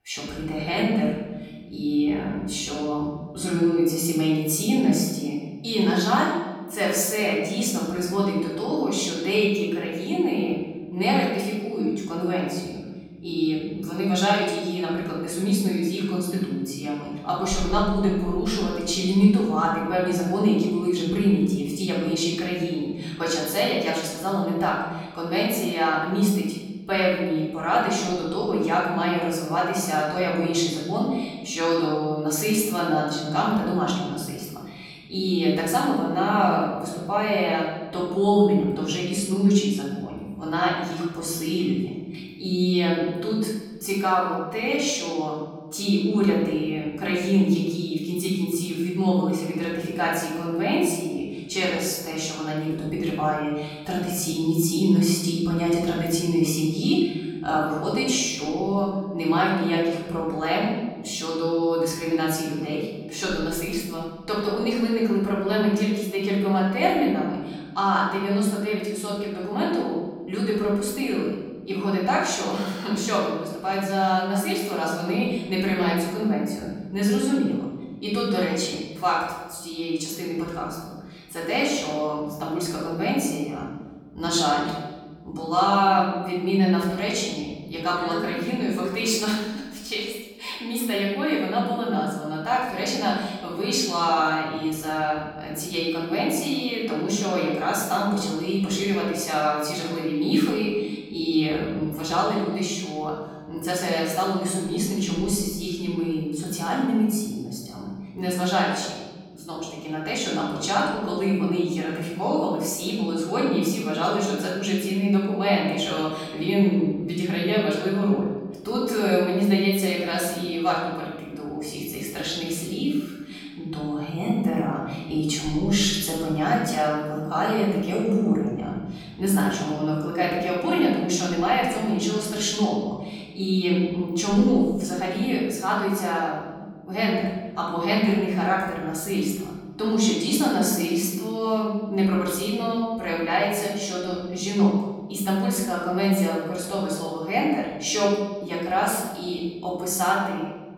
Що прийде гендер і що зруйнуються сімейні цінності. І, на жаль, це все дійсно призводить до того, що деякі країни не ратифікують конвенцію, і вони вважають її, наприклад, несумісною з їх конституціями, або що вона буде порушувати чи лімітувати певні закони, які були вже прийняті в тій або іншій країні. Хоча це, як я вже сказала, не так. Конвенція містить Певні поради щодо того, як має розвиватися той або інший закон щодо насильства над жінками та домашнього насильства. І так само вона виступає доповненням до вже існуючих законів. Вона їх посилює. І тут цікаво те, що Ті уряди країн, які в кінці кінців відмовилися від ратифікації конвенції через те, що вона нібито підриває традиційні цінності і поняття традиційної сім'ї, виходить, що не мають ніяких проблем щодо дискримінації людей щодо насильства. Тобто у них виникли проблеми тільки з декількома термінами, а 99% документу люди пропустили. І виходить так, що що вони виступають за насильство, раз вони не приймають цю конвенцію. Незрозуміло. І тут, до речі, факт цієї частини подкасту: це те, що Стамбульська конвенція, на жаль. Була відмінена в Туреччині, яка була країною, фактично mm-hmm. в честь міста, якої вона була названа. Так, Туреччина вийшла із цієї конвенції, тому що якраз там почали поширюватися ці жахливі міфи, і вважали люди, що це все стало несумісним чомусь з їхніми соціальними цінностями, незважаючи. Знову ж таки, на те, що на початку, коли вони її ратифіковували, всі були згодні і всі вважали, що це дуже цінний документ і що він відіграє важливу роль. Тут мені здається, якраз і варто перейти до усіх цих страшних слів: до гендера, і чому ж це поняття викликає таке обурення? Не знаю, чому воно викликає таке обурення, тому що немає в цьому нічого страшного. І чому взагалі згадується гендер? Або гендерний характер насильства, тому що дійсно насильство непропорційно проявляється щодо жінок. Істамбульська конвенція використовує слово гендер, щоб якраз і описати